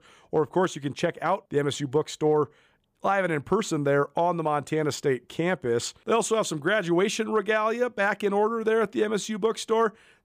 or of course, you can check out the MSU Bookstore. Live and in person there on the Montana State campus. They also have some graduation regalia back in order there at the MSU Bookstore.